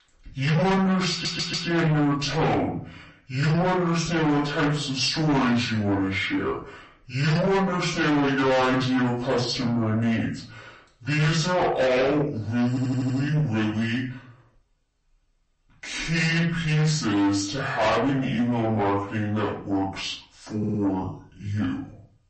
You understand your tone. You understand what types of stories you want to share. You understand what your ideal customer needs. These are all really really key pieces to having email marketing that works for you.